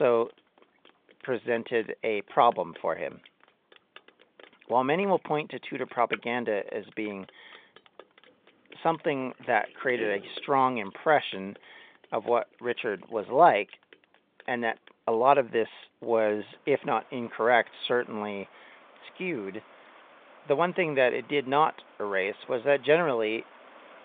presented a problem for him. While many will point to Tudor propaganda as being something that created a strong impression of what Richard was like, and that a lot of this was, if not incorrect, certainly skewed. The one thing that it did not erase was that generally